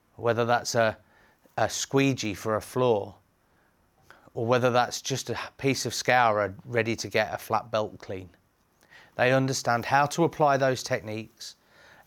whether that's a, a squeegee for a floor, or whether that's just a piece of scourer ready to get a flat belt clean. They understand how to apply those techniques